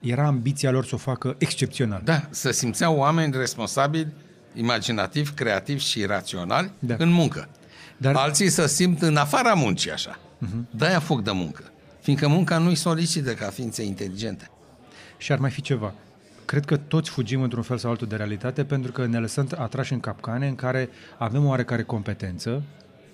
era ambiția lor să o facă excepțional. Da, să simțeau oameni responsabili, imaginativ, creativ și raționali da. în muncă. Dar Alții să simt în afara muncii așa. Uh-huh. De-aia fug de muncă. Fiindcă munca nu-i solicită ca ființe inteligente. Și ar mai fi ceva... Cred că toți fugim într-un fel sau altul de realitate pentru că ne lăsăm atrași în capcane în care avem o oarecare competență,